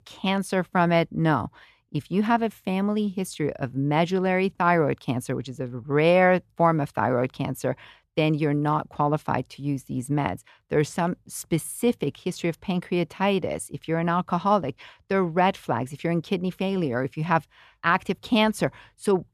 cancer from it. No, if you have a family history of medullary thyroid cancer, which is a rare form of thyroid cancer, then you're not qualified to use these meds. There's some specific history of pancreatitis. If you're an alcoholic, there are red flags. If you're in kidney failure, if you have active cancer. So